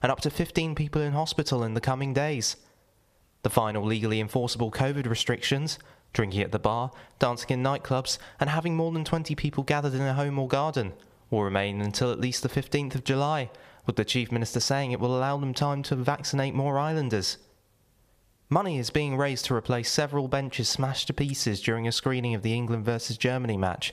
and up to 15 people in hospital in the coming days. The final legally enforceable COVID restrictions drinking at the bar, dancing in nightclubs, and having more than 20 people gathered in a home or garden will remain until at least the 15th of July, with the Chief Minister saying it will allow them time to vaccinate more islanders. Money is being raised to replace several benches smashed to pieces during a screening of the England vs Germany match